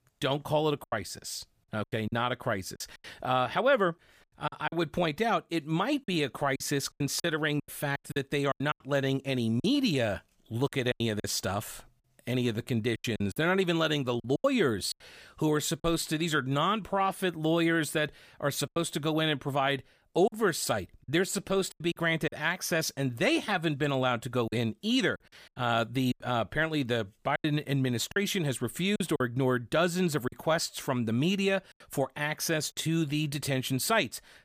Don't call it a crisis okay not a crisis. Uh, however, uh, I would point out it might be a crisis considering the fact that they are not letting any media look at any of this stuff. Any of the conditions, they're not even letting the lawyers who are supposed to. These are nonprofit lawyers that are supposed to go in and provide oversight. They're supposed to be granted access, and they haven't been allowed to go in either. Uh, the uh, apparently, the Biden administration has refused or ignored dozens of requests from the media for access to the detention sites.